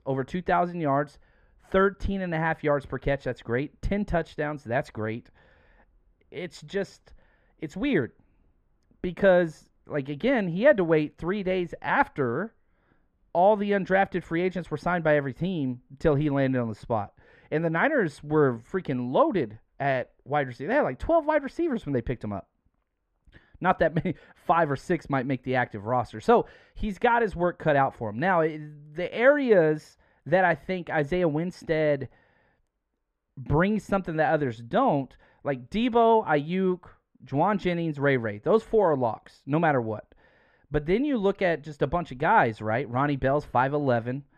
over 2000 yards 13 and a half yards per catch that's great 10 touchdowns that's great it's just it's weird because like again he had to wait 3 days after all the undrafted free agents were signed by every team until he landed on the spot. And the Niners were freaking loaded at wide receiver. They had like 12 wide receivers when they picked him up. Not that many. Five or six might make the active roster. So he's got his work cut out for him. Now the areas that I think Isaiah Winstead brings something that others don't, like Debo, Ayuk, Juwan Jennings, Ray Ray, those four are locks, no matter what. But then you look at just a bunch of guys, right? Ronnie Bells, 5'11",